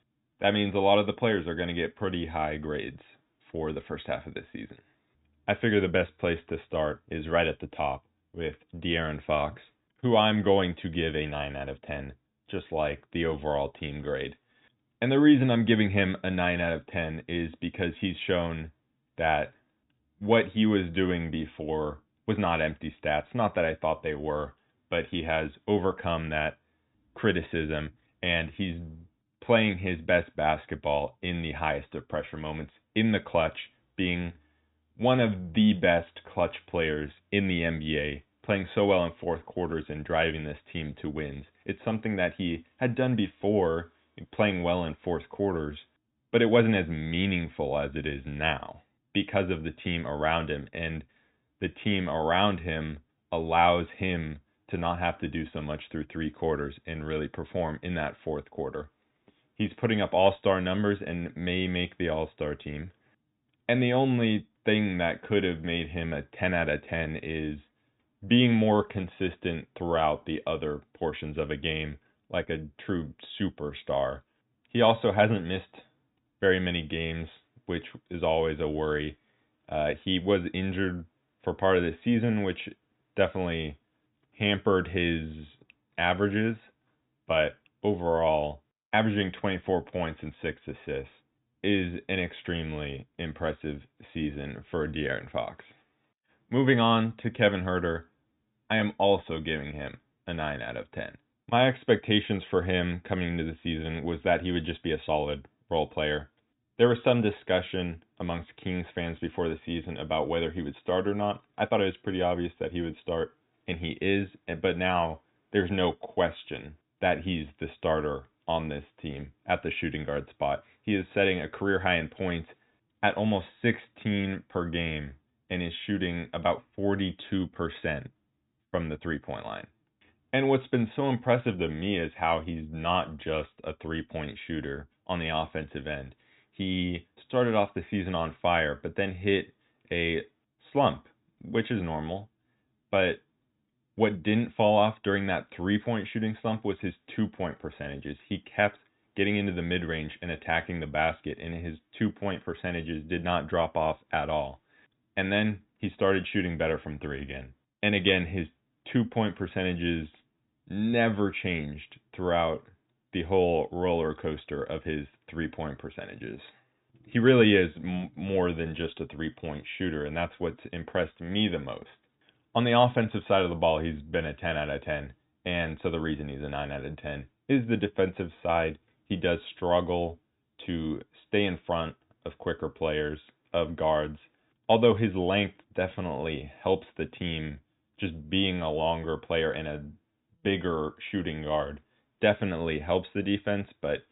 that means a lot of the players are going to get pretty high grades for the first half of this season. I figure the best place to start is right at the top with De'Aaron Fox, who I'm going to give a nine out of ten, just like the overall team grade. And the reason I'm giving him a nine out of ten is because he's shown that what he was doing before was not empty stats not that I thought they were but he has overcome that criticism and he's playing his best basketball in the highest of pressure moments in the clutch being one of the best clutch players in the NBA playing so well in fourth quarters and driving this team to wins it's something that he had done before playing well in fourth quarters but it wasn't as meaningful as it is now because of the team around him and The team around him allows him to not have to do so much through three quarters and really perform in that fourth quarter. He's putting up all star numbers and may make the all star team. And the only thing that could have made him a 10 out of 10 is being more consistent throughout the other portions of a game, like a true superstar. He also hasn't missed very many games, which is always a worry. Uh, He was injured. For part of the season, which definitely hampered his averages, but overall, averaging 24 points and six assists is an extremely impressive season for De'Aaron Fox. Moving on to Kevin Herder, I am also giving him a nine out of ten. My expectations for him coming into the season was that he would just be a solid role player. There was some discussion amongst Kings fans before the season about whether he would start or not. I thought it was pretty obvious that he would start, and he is. But now there's no question that he's the starter on this team at the shooting guard spot. He is setting a career high in points at almost 16 per game and is shooting about 42% from the three point line. And what's been so impressive to me is how he's not just a three point shooter on the offensive end. He started off the season on fire, but then hit a slump, which is normal. But what didn't fall off during that three point shooting slump was his two point percentages. He kept getting into the mid range and attacking the basket, and his two point percentages did not drop off at all. And then he started shooting better from three again. And again, his two point percentages never changed throughout. The whole roller coaster of his three point percentages. He really is m- more than just a three point shooter, and that's what's impressed me the most. On the offensive side of the ball, he's been a 10 out of 10, and so the reason he's a 9 out of 10 is the defensive side. He does struggle to stay in front of quicker players, of guards, although his length definitely helps the team, just being a longer player and a bigger shooting guard. Definitely helps the defense, but